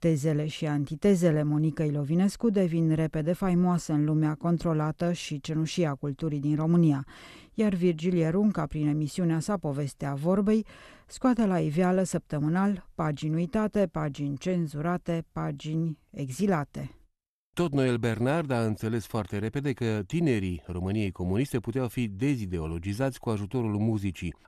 Tezele și antitezele Monicăi Lovinescu devin repede faimoase în lumea controlată și cenușia culturii din România, iar Virgilie Runca, prin emisiunea sa Povestea Vorbei, scoate la iveală săptămânal pagini uitate, pagini cenzurate, pagini exilate. Tot Noel Bernard a înțeles foarte repede că tinerii României comuniste puteau fi dezideologizați cu ajutorul muzicii.